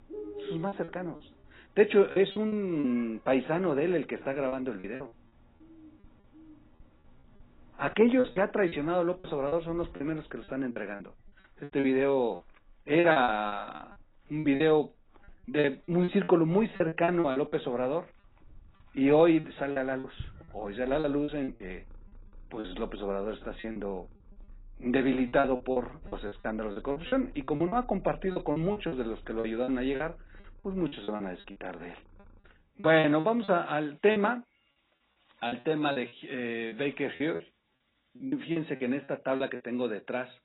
Sus más cercanos. De hecho, es un paisano de él el que está grabando el video. Aquellos que ha traicionado a López Obrador son los primeros que lo están entregando. Este video era un video de un círculo muy cercano a López Obrador y hoy sale a la luz hoy sale a la luz en que pues López Obrador está siendo debilitado por los escándalos de corrupción y como no ha compartido con muchos de los que lo ayudaron a llegar pues muchos se van a desquitar de él bueno vamos a, al tema al tema de eh, Baker Hill fíjense que en esta tabla que tengo detrás